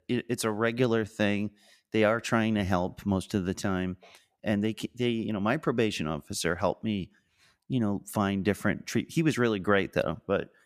it, it's a regular thing they are trying to help most of the time and they they you know my probation officer helped me you know find different treat he was really great though but